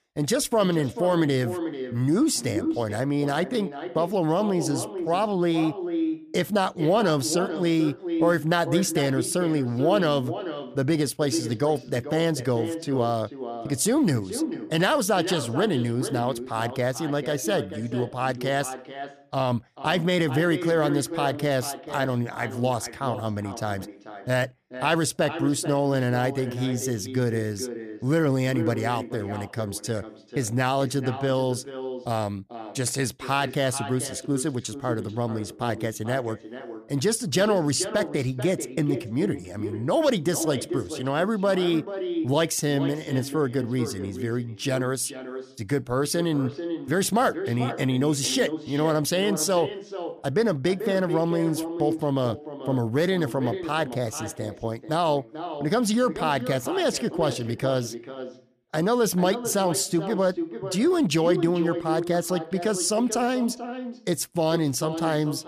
And just from an informative news standpoint, I mean, I think Buffalo Rumblings is probably, if not one of, certainly, or if not the standard, certainly one of the biggest places to go that fans go to. Uh, to consume news, and that was not just reading news. Now it's podcasting. Like I said, you do a podcast. Um, I've made it very clear on this podcast. I don't. I've lost count how many times that I respect Bruce Nolan, and I think he's as good as literally anybody out there when it comes to his knowledge of the Bills. Um, just his podcast, of Bruce Exclusive, which is part of the Brumley's Podcasting Network, and just the general respect that he gets in the community. I mean, nobody dislikes Bruce. You know, everybody. Likes him and it's for a good reason. He's very generous. He's a good person and very smart. And he and he knows his shit. You know what I'm saying? So I've been a big fan of Rumblings both from a from a written and from a podcasting standpoint. Now, when it comes to your podcast, let me ask you a question because I know this might sound stupid, but do you enjoy doing your podcast? Like because sometimes it's fun and sometimes.